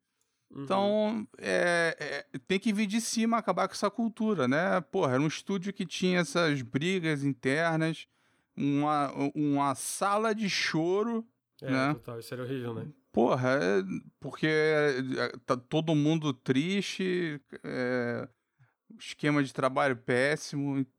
Uhum. Então, é, é, tem que vir de cima, acabar com essa cultura, né? Porra, era um estúdio que tinha essas brigas internas, uma, uma sala de choro. É, isso né? era horrível, né? Porra, é, porque é, é, tá todo mundo triste, é, esquema de trabalho péssimo,